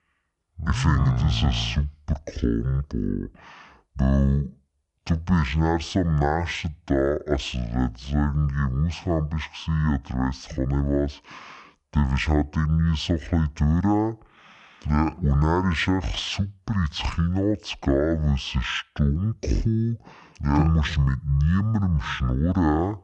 finde das ein super Kombo. Weil du bist dann erst so am nächsten Tag, also wenn du irgendwie im Ausland warst oder weißt du auch nicht was, dann bist du halt irgendwie so ein bisschen durch. Yeah. Und er ist echt super, ins Kino zu gehen, weil es ist dunkel, yeah. du musst mit niemandem schnurren.